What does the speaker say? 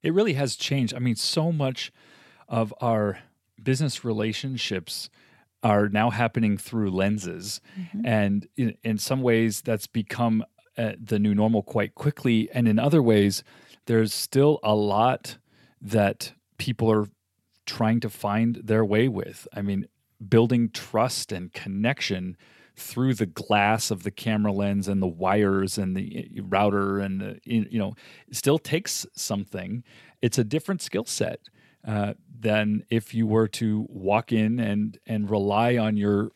It really has changed. I mean, so much of our business relationships are now happening through lenses. Mm-hmm. And in, in some ways, that's become uh, the new normal quite quickly. And in other ways, there's still a lot that people are trying to find their way with i mean building trust and connection through the glass of the camera lens and the wires and the router and the, you know still takes something it's a different skill set uh, than if you were to walk in and and rely on your